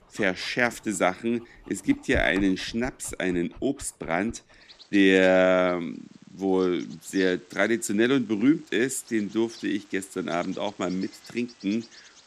verschärfte Sachen. Es gibt hier einen Schnaps, einen Obstbrand, der wohl sehr traditionell und berühmt ist, den durfte ich gestern Abend auch mal mittrinken.